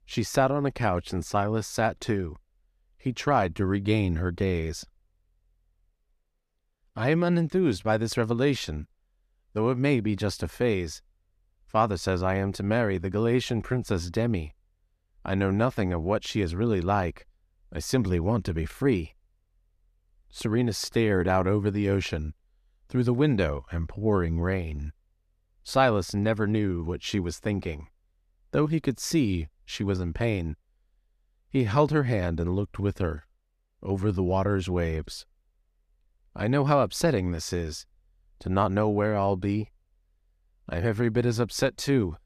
She sat on a couch and Silas sat too. He tried to regain her gaze. I am unenthused by this revelation, though it may be just a phase. Father says I am to marry the Galatian Princess Demi. I know nothing of what she is really like. I simply want to be free. Serena stared out over the ocean, through the window and pouring rain. Silas never knew what she was thinking, though he could see. She was in pain. He held her hand and looked with her, over the water's waves. I know how upsetting this is, to not know where I'll be. I'm every bit as upset, too,